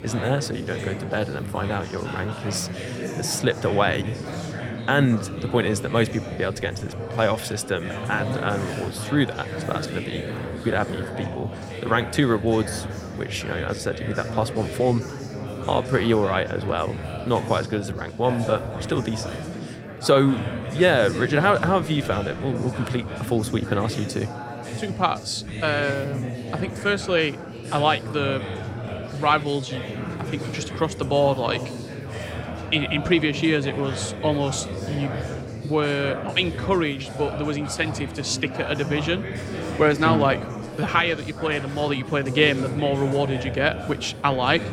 isn't there so you don't go to bed and then find out your rank has, has slipped away and the point is that most people will be able to get into this playoff system and earn rewards through that so that's going to be a good avenue for people the rank 2 rewards which you know as i said you need that plus one form are pretty alright as well not quite as good as the rank 1 but still decent so yeah richard how how have you found it we'll, we'll complete a full sweep and ask you to two parts um i think firstly i like the rivals you i think just across the board like in, in previous years it was almost you were not encouraged but there was incentive to stick at a division whereas now mm. like the higher that you play the more that you play the game the more rewarded you get which i like